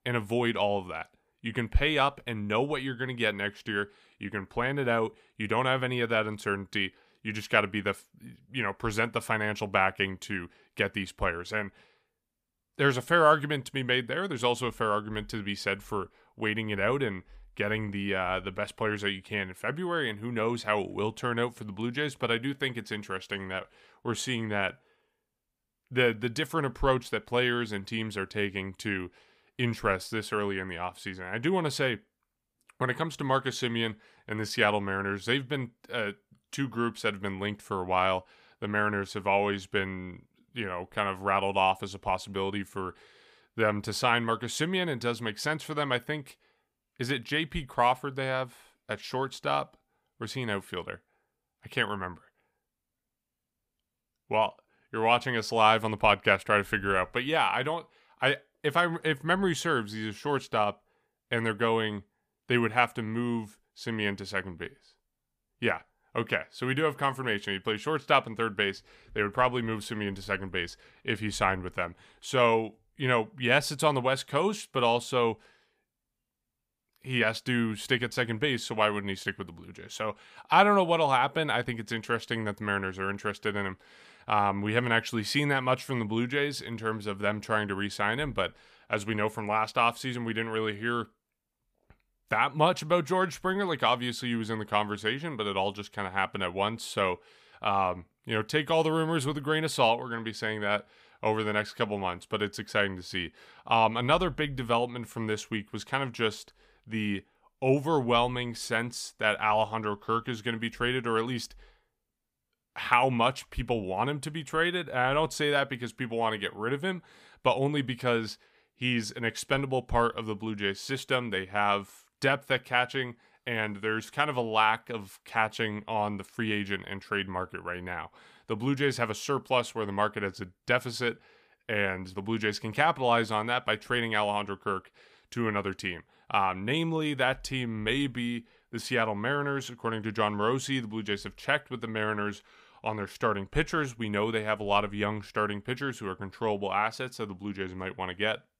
and avoid all of that you can pay up and know what you're going to get next year. You can plan it out. You don't have any of that uncertainty. You just got to be the, you know, present the financial backing to get these players. And there's a fair argument to be made there. There's also a fair argument to be said for waiting it out and getting the uh the best players that you can in February and who knows how it will turn out for the Blue Jays, but I do think it's interesting that we're seeing that the the different approach that players and teams are taking to Interest this early in the offseason. I do want to say when it comes to Marcus Simeon and the Seattle Mariners, they've been uh, two groups that have been linked for a while. The Mariners have always been, you know, kind of rattled off as a possibility for them to sign Marcus Simeon. It does make sense for them. I think, is it JP Crawford they have at shortstop or is he an outfielder? I can't remember. Well, you're watching us live on the podcast, try to figure it out. But yeah, I don't. If I if memory serves, he's a shortstop, and they're going. They would have to move Simeon to second base. Yeah. Okay. So we do have confirmation. He plays shortstop and third base. They would probably move Simeon to second base if he signed with them. So you know, yes, it's on the West Coast, but also he has to stick at second base. So why wouldn't he stick with the Blue Jays? So I don't know what'll happen. I think it's interesting that the Mariners are interested in him. Um, we haven't actually seen that much from the Blue Jays in terms of them trying to re sign him. But as we know from last offseason, we didn't really hear that much about George Springer. Like, obviously, he was in the conversation, but it all just kind of happened at once. So, um, you know, take all the rumors with a grain of salt. We're going to be saying that over the next couple months, but it's exciting to see. Um, another big development from this week was kind of just the overwhelming sense that Alejandro Kirk is going to be traded, or at least. How much people want him to be traded. And I don't say that because people want to get rid of him, but only because he's an expendable part of the Blue Jays system. They have depth at catching, and there's kind of a lack of catching on the free agent and trade market right now. The Blue Jays have a surplus where the market has a deficit, and the Blue Jays can capitalize on that by trading Alejandro Kirk to another team. Um, namely, that team may be the Seattle Mariners. According to John Morosi, the Blue Jays have checked with the Mariners on their starting pitchers we know they have a lot of young starting pitchers who are controllable assets that the blue jays might want to get